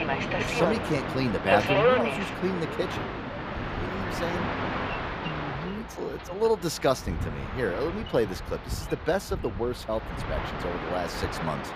If somebody can't clean the bathroom, who knows who's cleaning the kitchen? You know what I'm saying? Mm-hmm. It's a, it's a little disgusting to me. Here, let me play this clip. This is the best of the worst health inspections over the last 6 months.